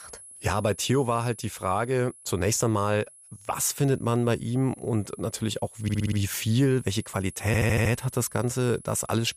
Ja, bei Theo war halt die Frage zunächst einmal, was findet man bei ihm und natürlich auch wie viel, welche Qualität hat das Ganze? Das alles